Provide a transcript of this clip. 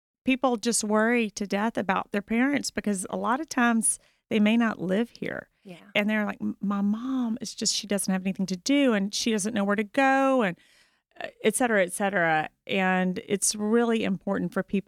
people just worry to death about their parents because a lot of times they may not live here, yeah. and they're like, "My mom. It's just she doesn't have anything to do, and she doesn't know where to go, and uh, et cetera, et cetera." And it's really important for